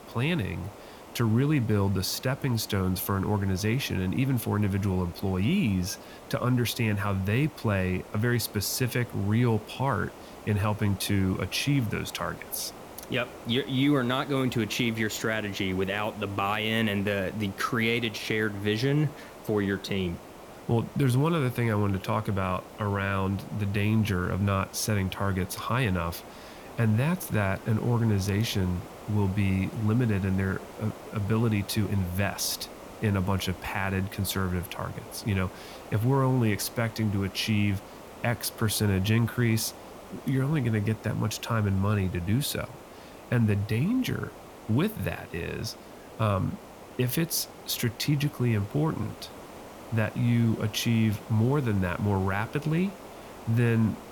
planning to really build the stepping stones for an organization and even for individual employees to understand how they play a very specific real part in helping to achieve those targets. Yep. You are not going to achieve your strategy without the buy-in and the the created shared vision for your team. Well, there's one other thing I wanted to talk about around the danger of not setting targets high enough. And that's that an organization will be limited in their uh, ability to invest in a bunch of padded conservative targets. You know, if we're only expecting to achieve X percentage increase, you're only going to get that much time and money to do so. And the danger with that is um, if it's strategically important that you achieve more than that more rapidly. Then